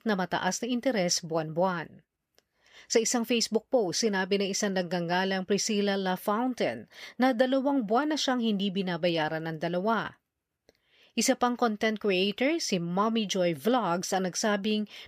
na mataas na interes buwan-buwan. Sa isang Facebook post, sinabi na isang nagganggalang Priscilla La Fountain na dalawang buwan na siyang hindi binabayaran ng dalawa. Isa pang content creator, si Mommy Joy Vlogs, ang nagsabing